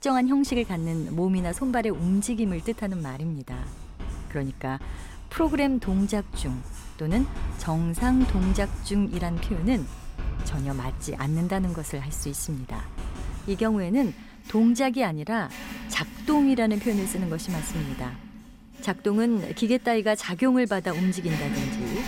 형식을 갖는 몸이나 손발의 움직임을 뜻하는 말입니다. 그러니까, 프로그램 동작 중 또는 정상 동작 중이란 표현은 전혀 맞지 않는다는 것을 할수 있습니다. 이 경우에는 동작이 아니라 작동이라는 표현을 쓰는 것이 맞습니다. 작동은 기계 따위가 작용을 받아 움직인다든지